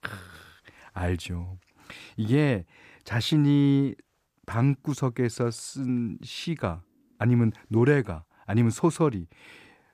알죠? 이게 자신이 방구석에서 쓴 시가 아니면 노래가 아니면 소설이